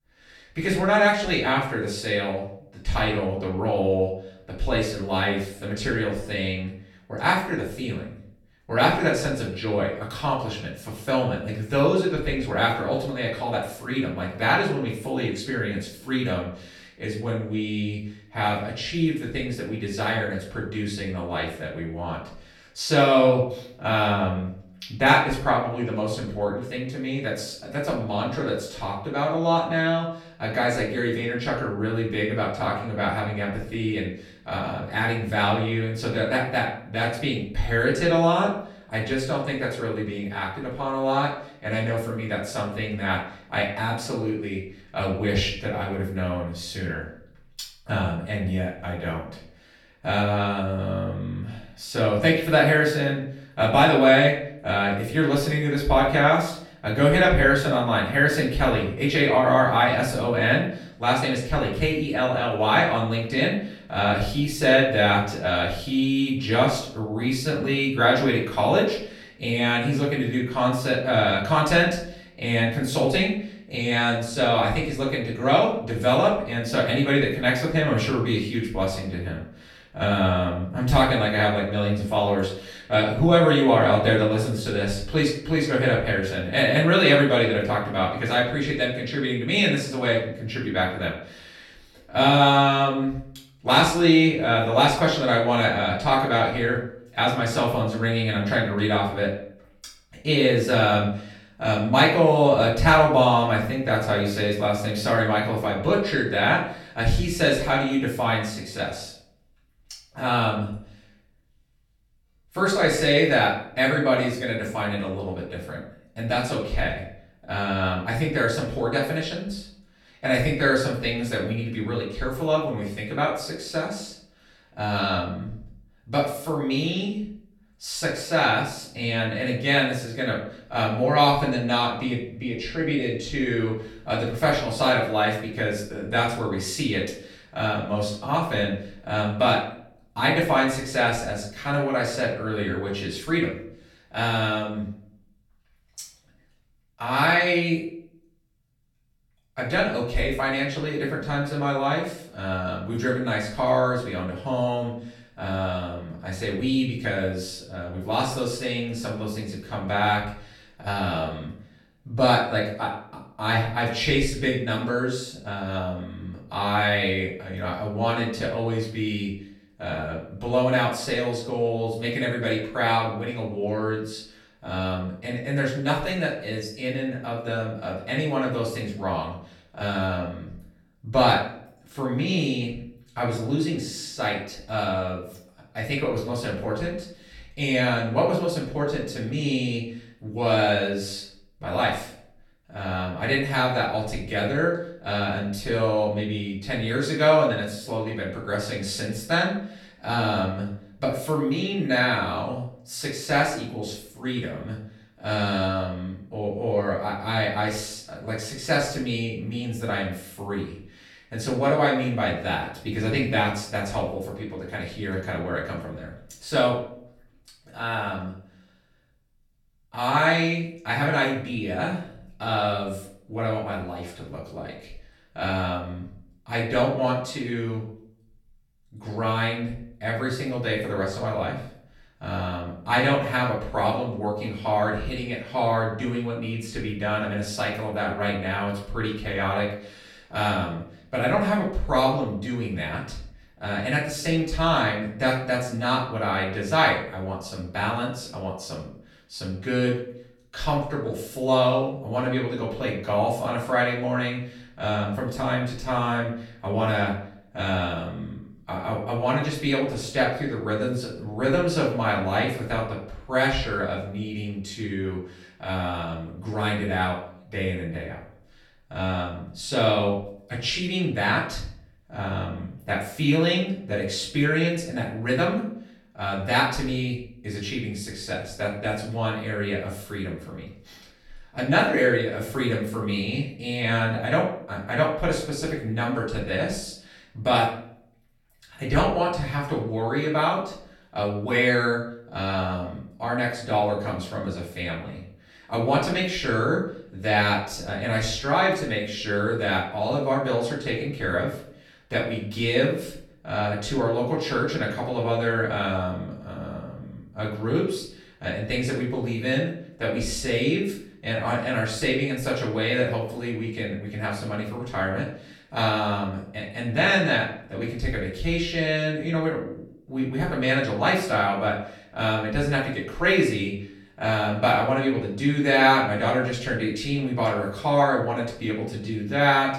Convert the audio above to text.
Because we're not actually after the sale, the title, the role, the place in life, the material thing, we're after the feeling. We're after that sense of joy, accomplishment, fulfillment. Like, those are the things we're after. Ultimately, I call that freedom. Like, that is when we fully experience freedom, is when we have achieved the things that we desire and it's producing the life that we want. So, um, that is probably the most important thing to me. That's, that's a mantra that's talked about a lot now. Uh, guys like Gary Vaynerchuk are really big about talking about having empathy and uh, adding value. And so that, that, that, that's being parroted a lot. I just don't think that's really being acted upon a lot. And I know for me, that's something that I absolutely uh, wish that I would have known sooner. Um, and yet I don't. Um, so thank you for that, Harrison. Uh, by the way, uh, if you're listening to this podcast, uh, go hit up Harrison online. Harrison Kelly, H A R R I S O N. Last name is Kelly, K E L L Y on LinkedIn. Uh, he said that uh, he just recently graduated college and he's looking to do conce- uh, content and consulting. And so I think he's looking to grow, develop. And so anybody that connects with him, I'm sure, would be a huge blessing to him. Um, I'm talking like I have like millions of followers. Uh, whoever you are out there that listens to this, please, please go hit up Harrison and, and really everybody that I've talked about because I appreciate them contributing to me, and this is a way I can contribute back to them. Um, lastly, uh, the last question that I want to uh, talk about here, as my cell phone's ringing and I'm trying to read off of it, is um, uh, Michael uh, Tattlebaum. I think that's how you say his last name. Sorry, Michael, if I butchered that. Uh, he says, "How do you define success?" um first i say that everybody's gonna define it a little bit different and that's okay um i think there are some poor definitions and i think there are some things that we need to be really careful of when we think about success um but for me success and and again this is gonna uh, more often than not be, a, be attributed to uh, the professional side of life because uh, that's where we see it uh, most often um, but I define success as kind of what I said earlier, which is freedom. Um, I I've done okay financially at different times in my life. Um, we've driven nice cars. We owned a home. Um, I say we because uh, we've lost those things. Some of those things have come back, um, but like I I I've chased big numbers. Um, I you know I wanted to always be. Uh, blowing out sales goals making everybody proud winning awards um, and and there's nothing that is in and of them of any one of those things wrong um, but for me i was losing sight of i think what was most important and what was most important to me was my life um, I didn't have that altogether uh, until maybe 10 years ago, and then it's slowly been progressing since then. Um, but for me now, success equals freedom, um, or, or I, I, I like success to me means that I am free. And so, what do I mean by that? Because I think that's, that's helpful for people to kind of hear kind of where I come from there. So, um, I, I have an idea. Of what I want my life to look like. Um, I don't want to grind every single day for the rest of my life. Um, I don't have a problem working hard, hitting it hard, doing what needs to be done. I'm in a cycle of that right now. It's pretty chaotic, um, but I don't have a problem doing that. Uh, and at the same time, that that's not what I desire. I want some balance. I want some some good comfortable flow I want to be able to go play golf on a Friday morning um, from time to time I want to um, I, I want to just be able to step through the rhythms rhythms of my life without the pressure of needing to um, grind it out day in and day out um, so achieving that um, that feeling that experience and that rhythm uh, that to me, is achieving success. That that's one area of freedom for me. Another area of freedom for me, and I don't I, I don't put a specific number to this, but I don't want to have to worry about uh, where um, our next dollar comes from as a family. I want to make sure that, uh, and I strive to make sure that all of our bills are taken care of, that we give. Uh, to our local church and a couple of other um, um, uh, groups uh, and things that we believe in that we save and, uh, and are saving in such a way that hopefully we can we can have some money for retirement um, and, and then that that we can take a vacation you know we, we have to manage a lifestyle but um, it doesn't have to get crazy um, but I want to be able to do that. My daughter just turned 18 we bought her a car I wanted to be able to do that